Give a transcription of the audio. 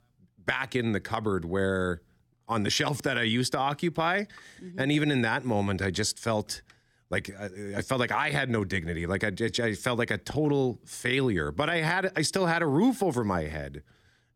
back in the cupboard where. On the shelf that I used to occupy, mm-hmm. and even in that moment, I just felt like I felt like I had no dignity. Like I, just, I felt like a total failure. But I had, I still had a roof over my head.